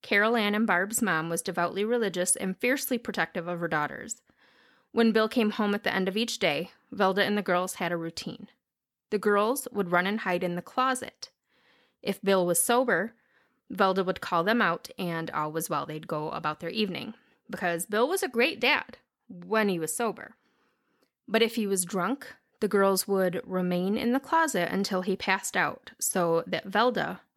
Carol Ann and Barb's mom was devoutly religious and fiercely protective of her daughters. When Bill came home at the end of each day, Velda and the girls had a routine. The girls would run and hide in the closet. If Bill was sober, Velda would call them out and all was well. They'd go about their evening because Bill was a great dad when he was sober. But if he was drunk, the girls would remain in the closet until he passed out so that Velda